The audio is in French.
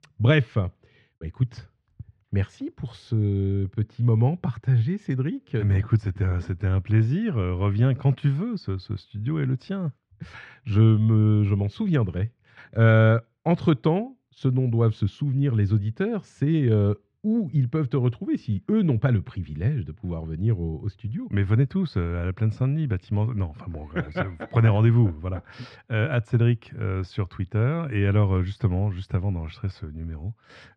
Bref, bah écoute. Merci pour ce petit moment partagé Cédric. Mais écoute, c'était un, c'était un plaisir. Reviens quand tu veux, ce, ce studio est le tien. Je, me, je m'en souviendrai. Euh, entre-temps, ce dont doivent se souvenir les auditeurs, c'est... Euh où ils peuvent te retrouver si eux n'ont pas le privilège de pouvoir venir au, au studio mais venez tous à la pleine Saint-Denis bâtiment non enfin bon vous prenez rendez-vous voilà à euh, Cédric euh, sur Twitter et alors justement juste avant d'enregistrer ce numéro